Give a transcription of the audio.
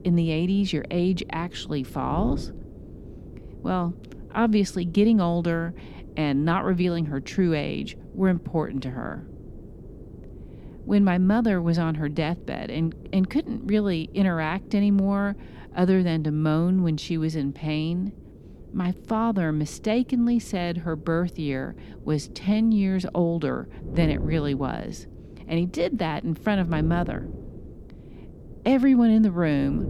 in the 80s your age actually falls? Well, obviously, getting older and not revealing her true age were important to her. When my mother was on her deathbed and, and couldn't really interact anymore, other than to moan when she was in pain, my father mistakenly said her birth year was 10 years older than it really was. And he did that in front of my mother. Everyone in the room